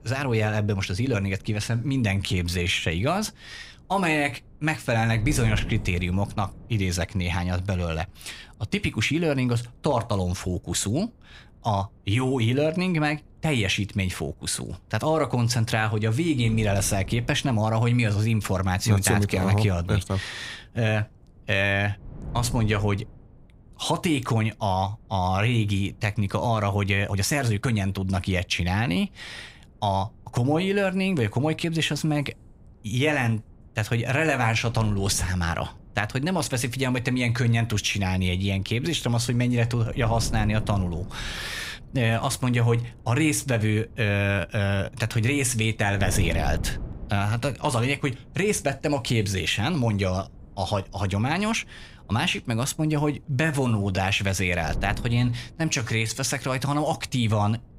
zárójel ebbe most az e-learninget kiveszem, minden képzésre igaz, amelyek megfelelnek bizonyos kritériumoknak, idézek néhányat belőle. A tipikus e-learning az tartalomfókuszú, a jó e-learning meg teljesítményfókuszú. Tehát arra koncentrál, hogy a végén mire leszel képes, nem arra, hogy mi az az információ, amit át kell e, e, Azt mondja, hogy hatékony a, a régi technika arra, hogy, hogy a szerzők könnyen tudnak ilyet csinálni. A komoly e-learning, vagy a komoly képzés az meg jelent, tehát hogy releváns a tanuló számára. Tehát, hogy nem azt veszik figyelme, hogy te milyen könnyen tudsz csinálni egy ilyen képzést, hanem azt, hogy mennyire tudja használni a tanuló. Azt mondja, hogy a résztvevő, tehát, hogy részvétel vezérelt. Hát az a lényeg, hogy részt vettem a képzésen, mondja a hagyományos, a másik meg azt mondja, hogy bevonódás vezérelt. Tehát, hogy én nem csak részt veszek rajta, hanem aktívan,